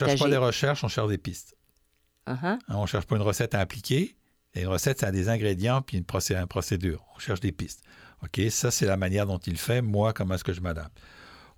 on ne cherche pas des recherches, on cherche des pistes. Uh-huh. Hein, on ne cherche pas une recette à appliquer. Et une recette, ça a des ingrédients, puis une, procé- une procédure. On cherche des pistes. Ok, Ça, c'est la manière dont il fait. Moi, comment est-ce que je m'adapte